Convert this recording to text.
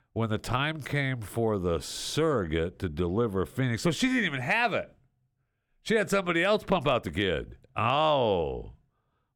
when the time came for the surrogate to deliver Phoenix. So she didn't even have it. She had somebody else pump out the kid. Oh,